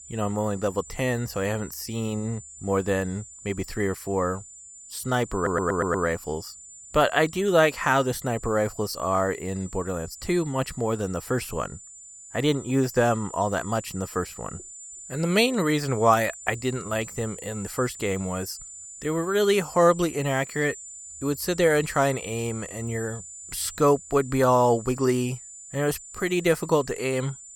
you know i'm only level 10 so i haven't seen more than maybe three or four sniper rifles but i do like how the sniper rifles are in borderlands 2 much more than the first one i didn't use them all that much in the first one and the main reason why i didn't like them in the first game was they were really horribly inaccurate you would sit there and try and aim, and your scope would be all wiggly, and it was pretty difficult to aim.